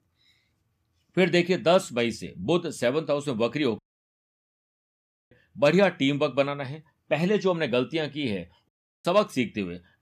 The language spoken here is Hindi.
फिर देखिए दस मई से बुद्ध सेवन्थ हाउस में बकरी होकर बढ़िया टीम वर्क बनाना है पहले जो हमने गलतियां की है सबक सीखते हुए